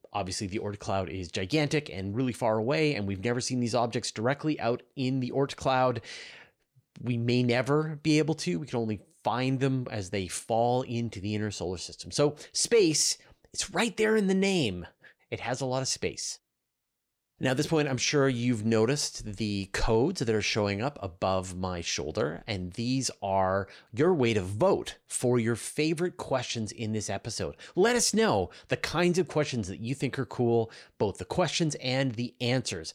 obviously, the Oort cloud is gigantic and really far away, and we've never seen these objects directly out in the Oort cloud. We may never be able to. We can only find them as they fall into the inner solar system. So, space. It's right there in the name. It has a lot of space. Now, at this point, I'm sure you've noticed the codes that are showing up above my shoulder. And these are your way to vote for your favorite questions in this episode. Let us know the kinds of questions that you think are cool, both the questions and the answers.